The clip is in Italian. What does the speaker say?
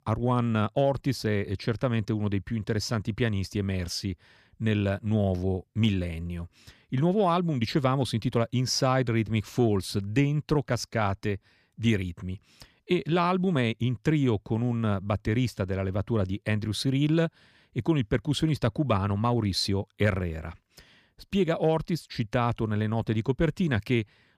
Arwan Ortiz è certamente uno dei più interessanti pianisti emersi nel nuovo millennio. Il nuovo album, dicevamo, si intitola Inside Rhythmic Falls, dentro cascate di ritmi. E l'album è in trio con un batterista della levatura di Andrew Cyrill e con il percussionista cubano Mauricio Herrera. Spiega Ortiz: citato nelle note di copertina, che